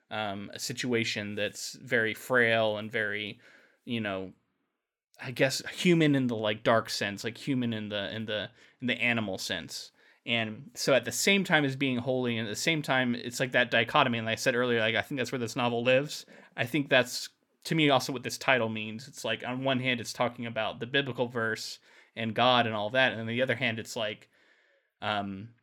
um, a situation that's very frail and very you know I guess human in the like dark sense like human in the in the in the animal sense and so at the same time as being holy and at the same time it's like that dichotomy and like I said earlier like I think that's where this novel lives. I think that's to me also what this title means it's like on one hand it's talking about the biblical verse and God and all that and on the other hand it's like um